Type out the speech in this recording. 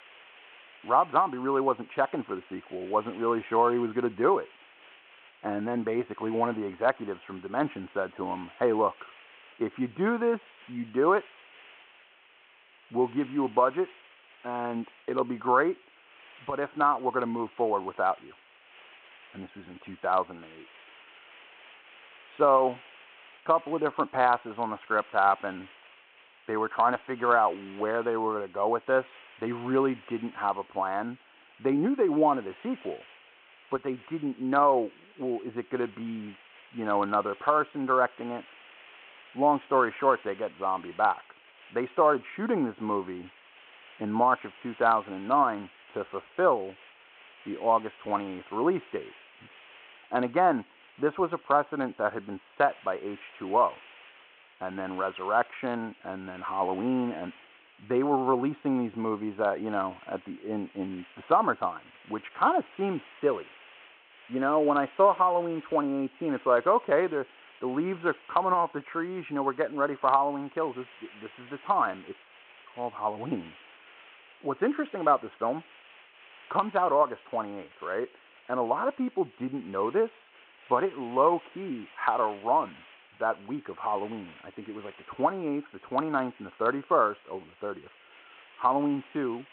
Rob Zombie really wasn't checking for the sequel. Wasn't really sure he was gonna do it. And then basically, one of the executives from Dimension said to him, "Hey, look, if you do this, you do it." we'll give you a budget and it'll be great but if not we're going to move forward without you and this was in 2008 so a couple of different passes on the script happened they were trying to figure out where they were going to go with this they really didn't have a plan they knew they wanted a sequel but they didn't know well is it going to be you know another person directing it long story short they get zombie back they started shooting this movie in March of 2009 to fulfill the August 28th release date. It's, and again, this was a precedent that had been set by H2O, and then Resurrection, and then Halloween, and they were releasing these movies at you know at the in in the summertime, which kind of seemed silly. You know, when I saw Halloween 2018, it's like, okay, the leaves are coming off the trees. You know, we're getting ready for Halloween kills. This, this is the time. It's called Halloween. What's interesting about this film comes out August 28th, right? And a lot of people didn't know this, but it low key had a run that week of Halloween. I think it was like the 28th, the 29th, and the 31st. Oh, and the 30th. Halloween 2